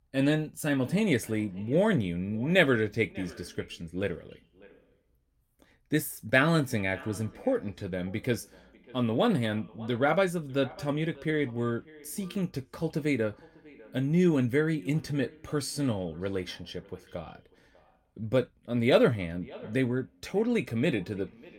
and then simultaneously warn you never to take these descriptions literally. This balancing act was important to them because, on the one hand, the rabbis of the Talmudic period were seeking to cultivate a, a new and very intimate personal relationship with God. But on the other hand, they were totally committed to the